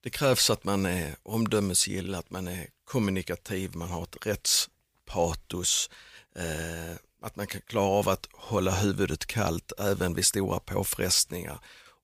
det krävs att man är omdömesgill, att man är kommunikativ, man har ett rättspatos, eh, att man kan klara av att hålla huvudet kallt även vid stora påfrestningar.